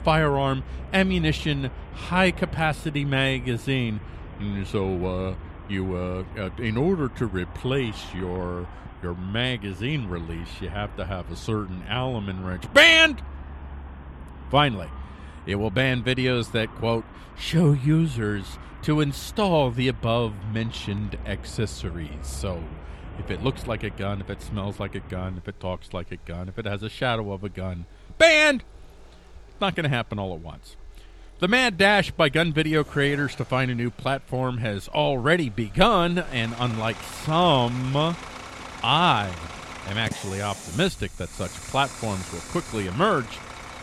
firearm ammunition high capacity magazine so uh, you uh, in order to replace your your magazine release you have to have a certain allen wrench Banned! finally it will ban videos that quote show users to install the above mentioned accessories so" If it looks like a gun, if it smells like a gun, if it talks like a gun, if it has a shadow of a gun, banned! It's not going to happen all at once. The mad dash by gun video creators to find a new platform has already begun, and unlike some, I am actually optimistic that such platforms will quickly emerge.